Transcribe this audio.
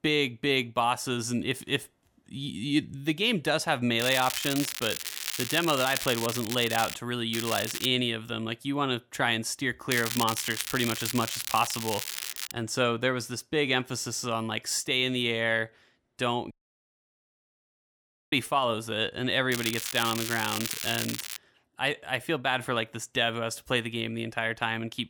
big big bosses and if, if you, you, the game does have melee options, but the demo that I played wasn't laid out to really utilize any of them. Like, you want to try and steer clear of monsters pretty much as much as possible. And so there was this big emphasis on, like, stay in the air, don't nobody follows it, and everybody gets down on the ground. And I, I feel bad for, like, this dev who has to play the game the entire time and